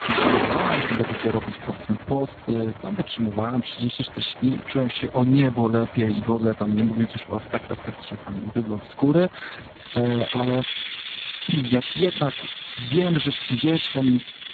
kiedyś próbowałem sobie takie robić powiedzmy, posty, tam wytrzymywałem 40 dni, i czułem się o niebo lepiej. I w ogóle tam nie mówiąc już o aspektach takich jak tam wygląd skóry. Ale jak jednak wiem, że gdzieś ten.